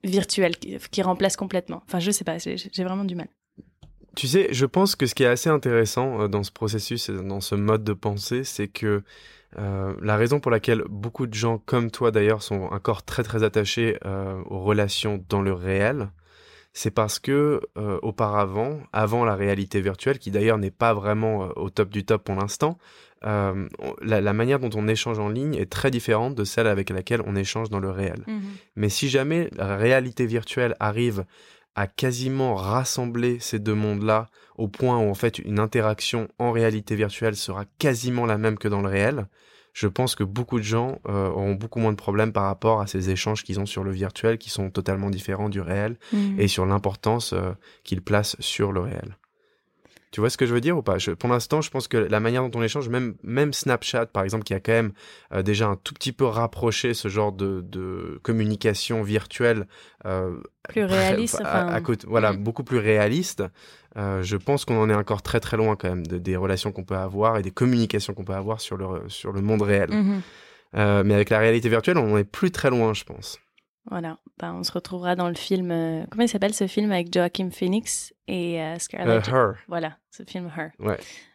virtuelle qui remplace complètement. Enfin, je sais pas, j'ai vraiment du mal. Tu sais, je pense que ce qui est assez intéressant dans ce processus, dans ce mode de pensée, c'est que euh, la raison pour laquelle beaucoup de gens comme toi, d'ailleurs, sont encore très, très attachés euh, aux relations dans le réel, c'est parce que euh, auparavant avant la réalité virtuelle qui d'ailleurs n'est pas vraiment au top du top pour l'instant euh, la, la manière dont on échange en ligne est très différente de celle avec laquelle on échange dans le réel mmh. mais si jamais la réalité virtuelle arrive à quasiment rassembler ces deux mondes-là au point où en fait une interaction en réalité virtuelle sera quasiment la même que dans le réel, je pense que beaucoup de gens euh, auront beaucoup moins de problèmes par rapport à ces échanges qu'ils ont sur le virtuel qui sont totalement différents du réel mmh. et sur l'importance euh, qu'ils placent sur le réel. Tu vois ce que je veux dire ou pas je, Pour l'instant, je pense que la manière dont on échange, même même Snapchat par exemple, qui a quand même euh, déjà un tout petit peu rapproché ce genre de de communication virtuelle, euh, plus réaliste, à, enfin... à côté, voilà, mmh. beaucoup plus réaliste. Euh, je pense qu'on en est encore très très loin quand même des, des relations qu'on peut avoir et des communications qu'on peut avoir sur le sur le monde réel. Mmh. Euh, mais avec la réalité virtuelle, on n'en est plus très loin, je pense. Voilà, ben on se retrouvera dans le film, euh, comment il s'appelle ce film avec Joachim Phoenix et euh, Scarlett uh, Her. Voilà, ce film Her. Ouais.